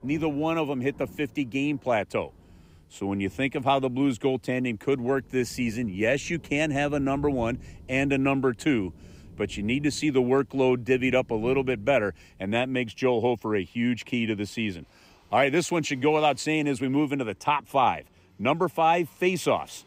Neither one of them hit the 50-game plateau. So, when you think of how the Blues goal goaltending could work this season, yes, you can have a number one and a number two, but you need to see the workload divvied up a little bit better, and that makes Joel Hofer a huge key to the season. All right, this one should go without saying as we move into the top five. Number five, faceoffs.